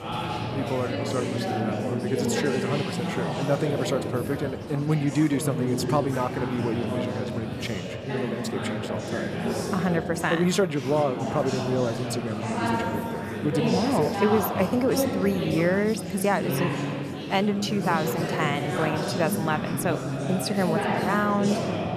people are going to start listening to that more because it's true it's 100% true and nothing ever starts perfect and and when you do do something it's probably not going to be what you envision Your head it's going to change i mean the landscape changes all the time 100% but when you started your blog you probably didn't realize instagram was going to be such a big thing it didn't even no. exist it was i think it was three years because yeah it was an end of 2010 going into 2011 so instagram wasn't around